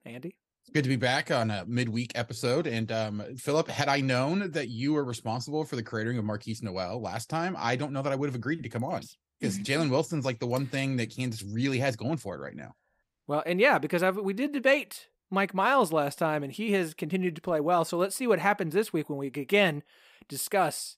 Andy. It's good to be back on a midweek episode. And, um, Philip, had I known that you were responsible for the cratering of Marquise Noel last time, I don't know that I would have agreed to come on because Jalen Wilson's like the one thing that Kansas really has going for it right now. Well, and yeah, because I've, we did debate Mike Miles last time and he has continued to play well. So let's see what happens this week when we again discuss